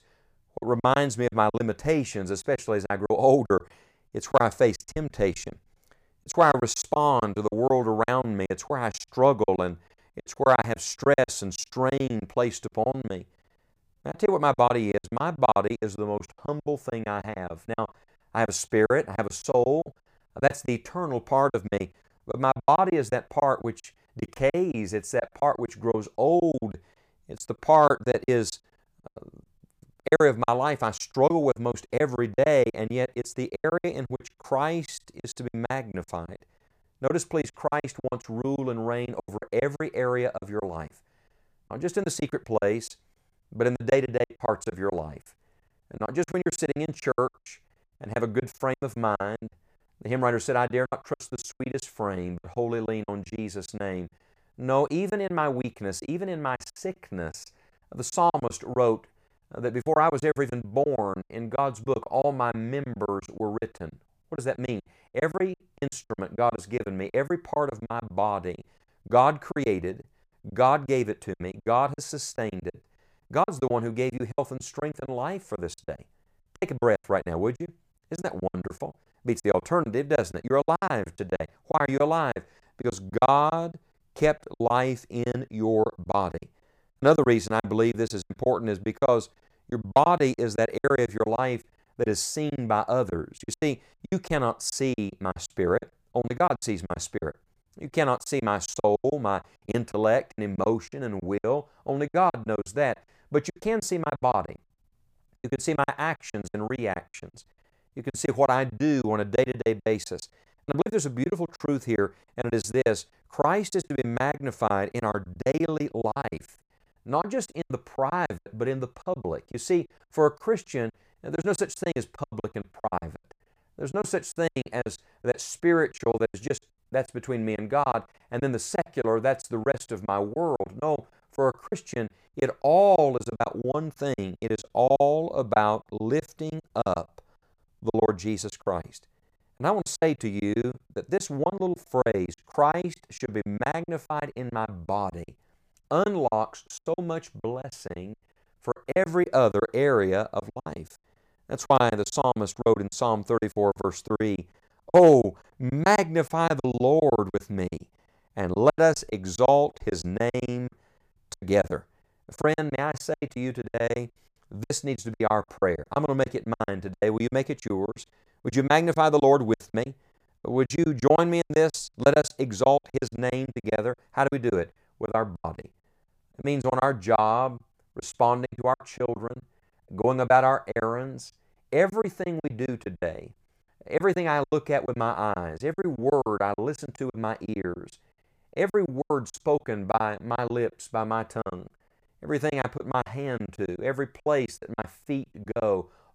what reminds me of my limitations, especially as I grow older. It's where I face temptation. It's where I respond to the world around me. It's where I struggle and it's where I have stress and strain placed upon me. Now, I tell you what my body is. My body is the most humble thing I have. Now, I have a spirit. I have a soul. That's the eternal part of me. But my body is that part which decays. It's that part which grows old. It's the part that is uh, area of my life I struggle with most every day. And yet, it's the area in which Christ is to be magnified. Notice, please, Christ wants rule and reign over every area of your life, not just in the secret place, but in the day to day parts of your life. And not just when you're sitting in church and have a good frame of mind. The hymn writer said, I dare not trust the sweetest frame, but wholly lean on Jesus' name. No, even in my weakness, even in my sickness, the psalmist wrote that before I was ever even born, in God's book all my members were written. What does that mean? Every instrument God has given me, every part of my body, God created, God gave it to me, God has sustained it. God's the one who gave you health and strength and life for this day. Take a breath right now, would you? Isn't that wonderful? It beats the alternative, doesn't it? You're alive today. Why are you alive? Because God kept life in your body. Another reason I believe this is important is because your body is that area of your life. That is seen by others. You see, you cannot see my spirit. Only God sees my spirit. You cannot see my soul, my intellect and emotion and will. Only God knows that. But you can see my body. You can see my actions and reactions. You can see what I do on a day to day basis. And I believe there's a beautiful truth here, and it is this Christ is to be magnified in our daily life, not just in the private, but in the public. You see, for a Christian, now, there's no such thing as public and private. There's no such thing as that spiritual that is just, that's between me and God, and then the secular, that's the rest of my world. No, for a Christian, it all is about one thing. It is all about lifting up the Lord Jesus Christ. And I want to say to you that this one little phrase, Christ should be magnified in my body, unlocks so much blessing for every other area of life. That's why the psalmist wrote in Psalm 34, verse 3, Oh, magnify the Lord with me, and let us exalt His name together. Friend, may I say to you today, this needs to be our prayer. I'm going to make it mine today. Will you make it yours? Would you magnify the Lord with me? Would you join me in this? Let us exalt His name together. How do we do it? With our body. It means on our job, responding to our children, going about our errands. Everything we do today, everything I look at with my eyes, every word I listen to with my ears, every word spoken by my lips, by my tongue, everything I put my hand to, every place that my feet go,